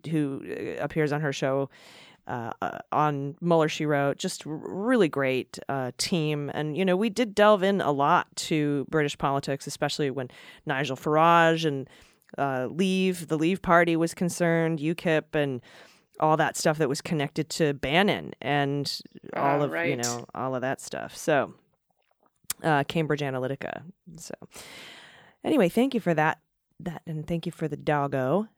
who appears on her show uh, on Muller, she wrote. Just really great uh, team. And, you know, we did delve in a lot to British politics, especially when Nigel Farage and uh, Leave, the Leave Party was concerned, UKIP and. All that stuff that was connected to Bannon and uh, all of right. you know all of that stuff. So uh, Cambridge Analytica. So anyway, thank you for that that and thank you for the doggo